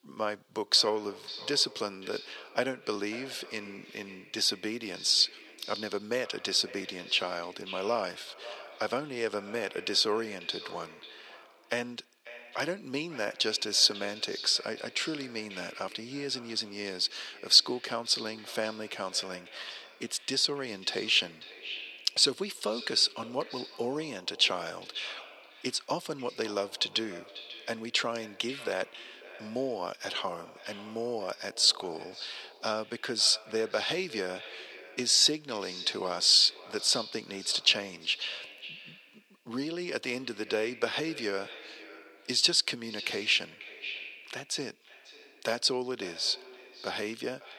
my book, Soul of Discipline, that I don't believe in, in disobedience. I've never met a disobedient child in my life. I've only ever met a disoriented one. And I don't mean that just as semantics. I, I truly mean that after years and years and years of school counseling, family counseling, it's disorientation. So, if we focus on what will orient a child, it's often what they love to do. And we try and give that more at home and more at school uh, because their behavior is signaling to us that something needs to change. Really, at the end of the day, behavior is just communication. That's it. That's all it is. Behavior